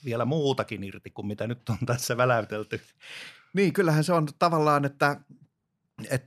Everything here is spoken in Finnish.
vielä muutakin irti kuin mitä nyt on tässä väläytelty? Niin, kyllähän se on tavallaan, että